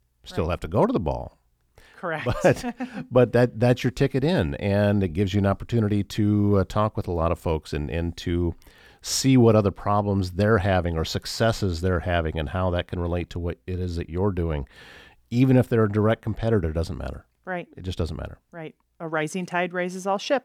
still right. have to go to the ball correct but, but that that's your ticket in and it gives you an opportunity to uh, talk with a lot of folks and, and to see what other problems they're having or successes they're having and how that can relate to what it is that you're doing even if they're a direct competitor it doesn't matter right it just doesn't matter right a rising tide raises all